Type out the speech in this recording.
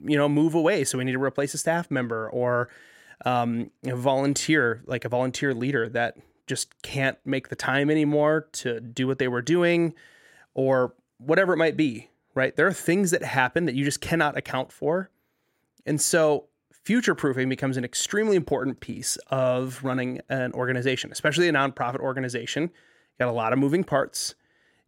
you know move away so we need to replace a staff member or um, a volunteer like a volunteer leader that just can't make the time anymore to do what they were doing or whatever it might be right there are things that happen that you just cannot account for and so future proofing becomes an extremely important piece of running an organization especially a nonprofit organization you got a lot of moving parts